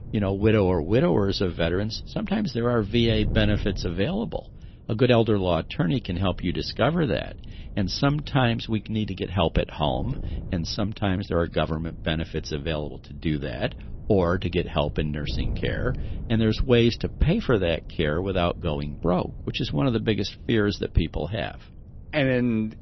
you know, widow or widowers of veterans, sometimes there are VA benefits available. A good elder law attorney can help you discover that. And sometimes we need to get help at home. And sometimes there are government benefits available to do that or to get help in nursing care. And there's ways to pay for that care without going broke, which is one of the biggest fears that people have. And then